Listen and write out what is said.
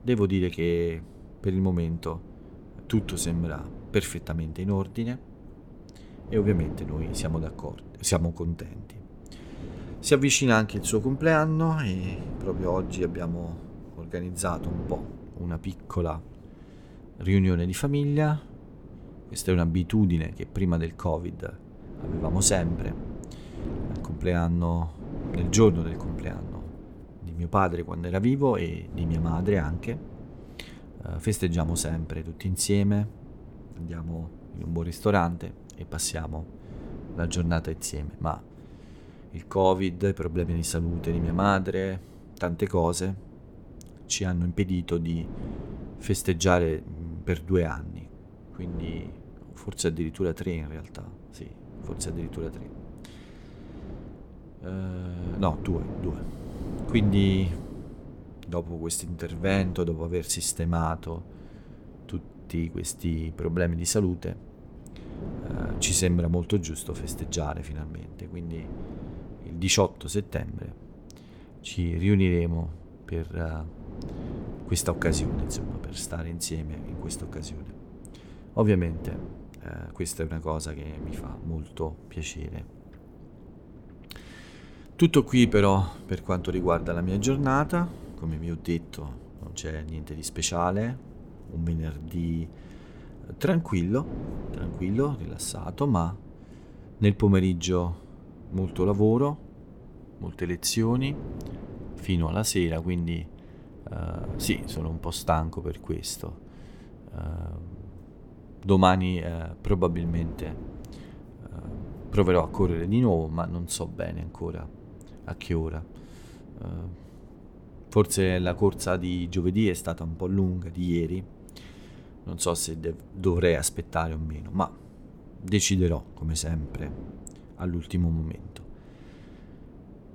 devo dire che per il momento tutto sembra perfettamente in ordine e ovviamente noi siamo d'accordo siamo contenti si avvicina anche il suo compleanno e Proprio oggi abbiamo organizzato un po' una piccola riunione di famiglia. Questa è un'abitudine che prima del Covid avevamo sempre, Al compleanno, nel giorno del compleanno di mio padre quando era vivo e di mia madre anche. Festeggiamo sempre tutti insieme, andiamo in un buon ristorante e passiamo la giornata insieme. Ma il Covid, i problemi di salute di mia madre tante cose ci hanno impedito di festeggiare per due anni, quindi forse addirittura tre in realtà, sì, forse addirittura tre. Uh, no, due, due. Quindi dopo questo intervento, dopo aver sistemato tutti questi problemi di salute, uh, ci sembra molto giusto festeggiare finalmente, quindi il 18 settembre ci riuniremo per uh, questa occasione, insomma, per stare insieme in questa occasione. Ovviamente eh, questa è una cosa che mi fa molto piacere. Tutto qui però per quanto riguarda la mia giornata, come vi ho detto non c'è niente di speciale, un venerdì eh, tranquillo, tranquillo, rilassato, ma nel pomeriggio molto lavoro, molte lezioni fino alla sera, quindi uh, sì, sono un po' stanco per questo. Uh, domani uh, probabilmente uh, proverò a correre di nuovo, ma non so bene ancora a che ora. Uh, forse la corsa di giovedì è stata un po' lunga di ieri, non so se dev- dovrei aspettare o meno, ma deciderò, come sempre, all'ultimo momento.